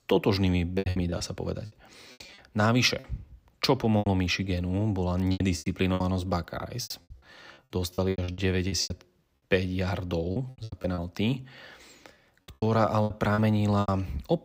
totožnými behmi, dá sa povedať. Návyše, čo pomohlo Michiganu, bola nedisciplinovanosť Buckeyes. Dostali až 90 5 jardov za penalty, ktorá ale pramenila